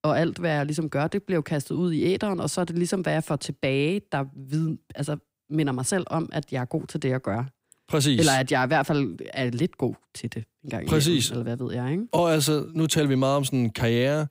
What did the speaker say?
og alt, hvad jeg ligesom gør, det bliver jo kastet ud i æderen, og så er det ligesom, hvad for tilbage, der vid, altså, minder mig selv om, at jeg er god til det, at gøre. Præcis. Eller at jeg i hvert fald er lidt god til det. Gang Præcis. Igen, eller hvad ved jeg, ikke? Og altså, nu taler vi meget om sådan en karriere.